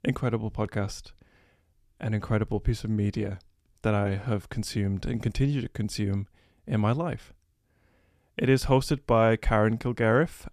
incredible podcast an incredible piece of media that I have consumed and continue to consume in my life. It is hosted by Karen Kilgariff